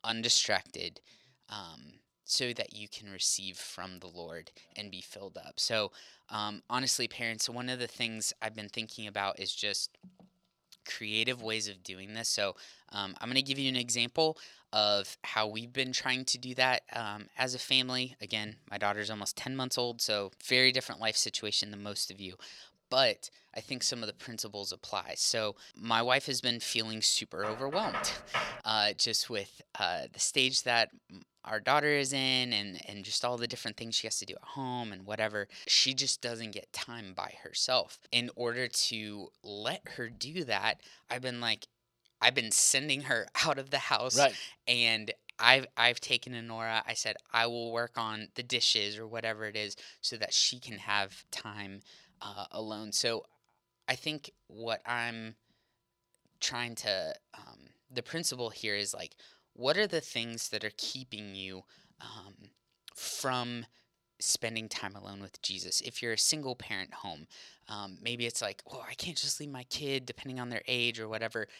undistracted, um, so that you can receive from the Lord and be filled up. So um, honestly, parents, one of the things I've been thinking about is just. Creative ways of doing this. So, um, I'm going to give you an example of how we've been trying to do that um, as a family. Again, my daughter's almost 10 months old, so very different life situation than most of you, but I think some of the principles apply. So, my wife has been feeling super overwhelmed uh, just with uh, the stage that our daughter is in and and just all the different things she has to do at home and whatever she just doesn't get time by herself in order to let her do that i've been like i've been sending her out of the house right. and i've i've taken anora i said i will work on the dishes or whatever it is so that she can have time uh, alone so i think what i'm trying to um, the principle here is like what are the things that are keeping you um, from spending time alone with jesus if you're a single parent home um, maybe it's like well oh, i can't just leave my kid depending on their age or whatever